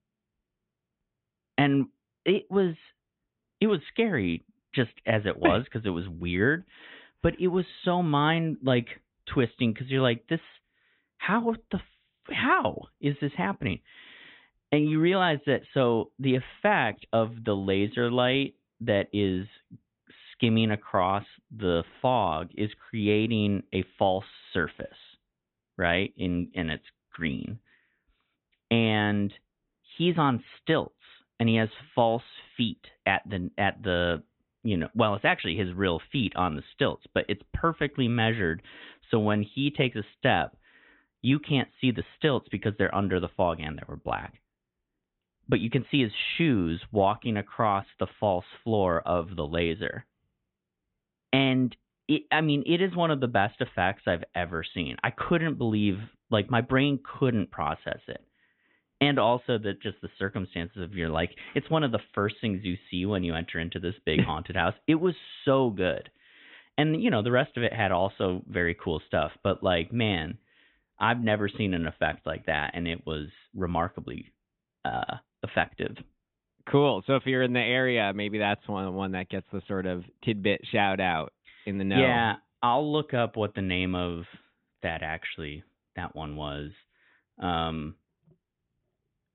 and it was it was scary just as it was because it was weird But it was so mind like twisting because you're like this, how the how is this happening? And you realize that so the effect of the laser light that is skimming across the fog is creating a false surface, right? In and it's green, and he's on stilts and he has false feet at the at the you know well it's actually his real feet on the stilts but it's perfectly measured so when he takes a step you can't see the stilts because they're under the fog and they were black but you can see his shoes walking across the false floor of the laser and it, i mean it is one of the best effects i've ever seen i couldn't believe like my brain couldn't process it and also that just the circumstances of your like it's one of the first things you see when you enter into this big haunted house it was so good and you know the rest of it had also very cool stuff but like man i've never seen an effect like that and it was remarkably uh effective cool so if you're in the area maybe that's one of the one that gets the sort of tidbit shout out in the know yeah i'll look up what the name of that actually that one was um